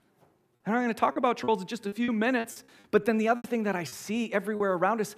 And I'm going to talk about trolls in just a few minutes. But then the other thing that I see everywhere around us,